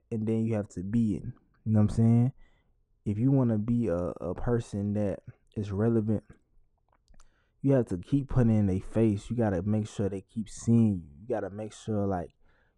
and then you have to be in you know what i'm saying if you want to be a, a person that is relevant you have to keep putting it in a face you got to make sure they keep seeing you you got to make sure like